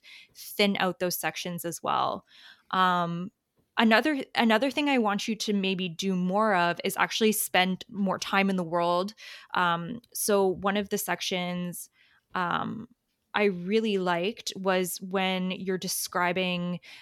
thin out those sections as well. Um, another another thing i want you to maybe do more of is actually spend more time in the world um, so one of the sections um, i really liked was when you're describing